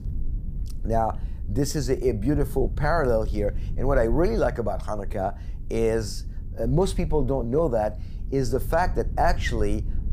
Now this is a, a beautiful parallel here, and what I really like about Hanukkah is. Uh, most people don't know that is the fact that actually